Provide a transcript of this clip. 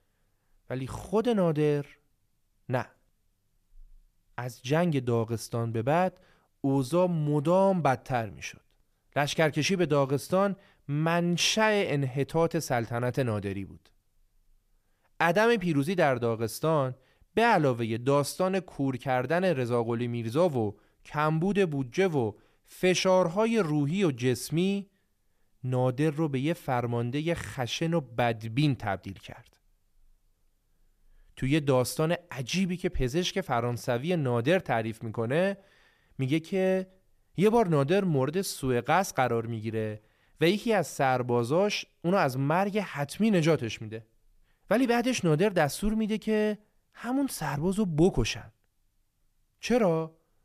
ولی خود نادر نه از جنگ داغستان به بعد اوضاع مدام بدتر میشد لشکرکشی به داغستان منشأ انحطاط سلطنت نادری بود عدم پیروزی در داغستان به علاوه داستان کور کردن رضا قلی میرزا و کمبود بودجه و فشارهای روحی و جسمی نادر رو به یه فرمانده خشن و بدبین تبدیل کرد توی یه داستان عجیبی که پزشک فرانسوی نادر تعریف میکنه میگه که یه بار نادر مورد قصد قرار میگیره و یکی از سربازاش اونو از مرگ حتمی نجاتش میده ولی بعدش نادر دستور میده که همون سربازو بکشن چرا؟